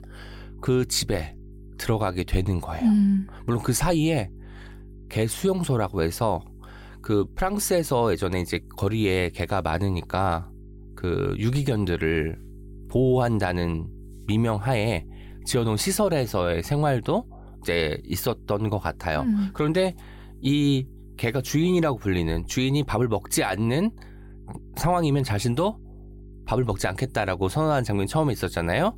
그 집에 들어가게 되는 거예요 음. 물론 그 사이에 개수용소라고 해서 그 프랑스에서 예전에 이제 거리에 개가 많으니까 그 유기견들을 보호한다는 미명하에 지어놓은 시설에서의 생활도 이제 있었던 것 같아요 음. 그런데 이 개가 주인이라고 불리는 주인이 밥을 먹지 않는 상황이면 자신도 밥을 먹지 않겠다라고 선언한 장면이 처음에 있었잖아요